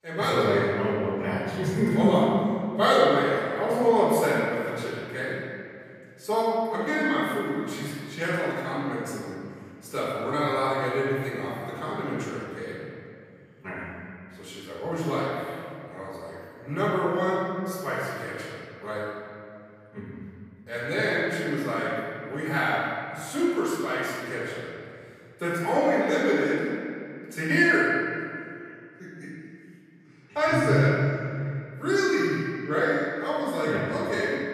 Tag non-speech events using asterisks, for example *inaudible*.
and by this the way, batch. *laughs* hold on. By the way, I was a little upset with the chick, okay? So I'm getting my food, and she's, she has all the condiments and stuff, and we're not allowed to get anything off of the condiment tray, okay? All right. So she's like, what would you like? And I was like, number one, spicy ketchup. Right. Mm-hmm. And then she was like, We have super spicy ketchup that's only limited to here. *laughs* I said, *laughs* Really? Right. I was like, yeah. Okay.